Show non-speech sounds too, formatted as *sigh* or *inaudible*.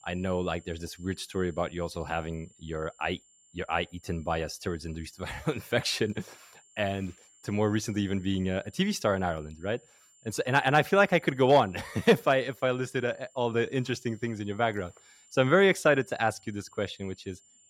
I know like, there's this weird story about you also having your eye, your eye eaten by a induced viral infection *laughs* and to more recently even being a, a TV star in Ireland, right? And, so, and, I, and I feel like I could go on *laughs* if, I, if I listed uh, all the interesting things in your background. So I'm very excited to ask you this question, which is